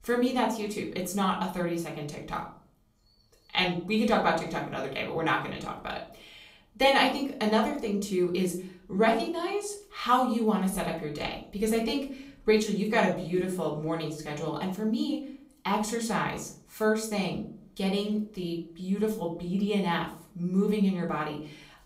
For me, that's YouTube. It's not a 30 second TikTok. And we can talk about TikTok another day, but we're not going to talk about it. Then I think another thing too is recognize how you want to set up your day. Because I think, Rachel, you've got a beautiful morning schedule. And for me, exercise first thing, getting the beautiful BDNF moving in your body.